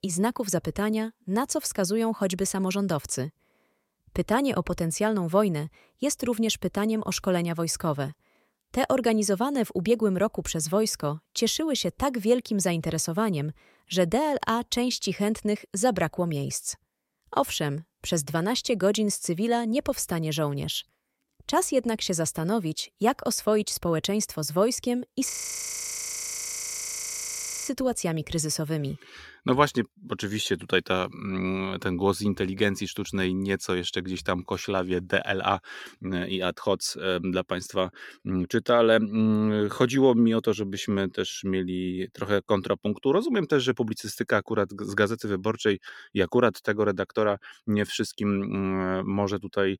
i znaków zapytania, na co wskazują choćby samorządowcy. Pytanie o potencjalną wojnę jest również pytaniem o szkolenia wojskowe. Te organizowane w ubiegłym roku przez wojsko cieszyły się tak wielkim zainteresowaniem, że DLA części chętnych zabrakło miejsc. Owszem, przez 12 godzin z cywila nie powstanie żołnierz. Czas jednak się zastanowić, jak oswoić społeczeństwo z wojskiem i sytuacjami kryzysowymi. No, właśnie, oczywiście, tutaj ta, ten głos inteligencji sztucznej nieco jeszcze gdzieś tam koślawie DLA i ad hoc dla Państwa czyta, ale chodziło mi o to, żebyśmy też mieli trochę kontrapunktu. Rozumiem też, że publicystyka akurat z gazety wyborczej i akurat tego redaktora nie wszystkim może tutaj